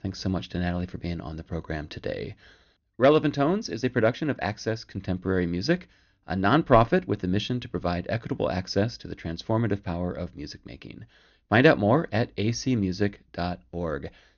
so much to Natalie for being on the program today. Relevant Tones is a production of Access Contemporary Music, a nonprofit with the mission to provide equitable access to the transformative power of music making. Find out more at acmusic.org.